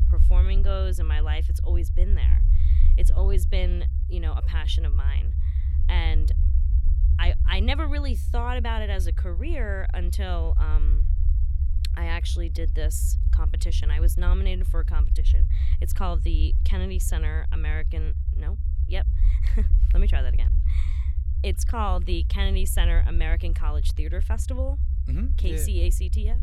performing goes in my life, it's always been there. It's always been you know a passion of mine, and I I never really thought about it as a career until um, I actually did this competition. I was nominated for a competition. It's called the Kennedy Center American No. Yep. Let me try that again. It's called the Kennedy Center American College Theater Festival. K C A C T